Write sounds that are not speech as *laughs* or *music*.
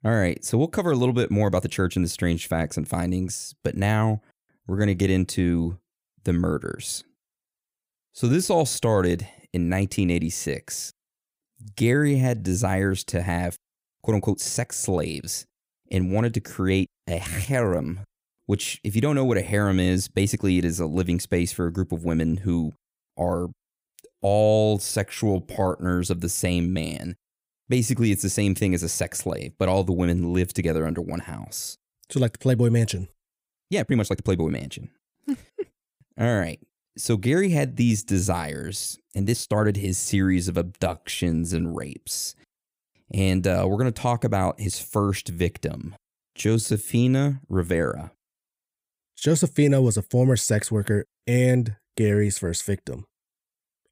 All right, so we'll cover a little bit more about the church and the strange facts and findings, but now we're going to get into the murders. So this all started. In 1986, Gary had desires to have quote unquote sex slaves and wanted to create a harem, which, if you don't know what a harem is, basically it is a living space for a group of women who are all sexual partners of the same man. Basically, it's the same thing as a sex slave, but all the women live together under one house. So, like the Playboy Mansion? Yeah, pretty much like the Playboy Mansion. *laughs* All right. So, Gary had these desires. And this started his series of abductions and rapes. And uh, we're going to talk about his first victim, Josefina Rivera. Josefina was a former sex worker and Gary's first victim.